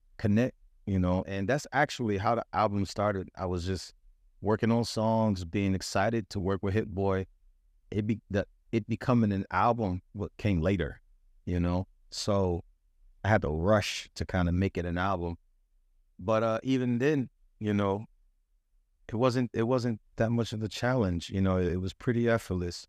connect. You know, and that's actually how the album started. I was just working on songs, being excited to work with Hit Boy. It be the, it becoming an album. What came later, you know. So I had to rush to kind of make it an album. But uh, even then, you know, it wasn't. It wasn't. That much of the challenge, you know, it, it was pretty effortless.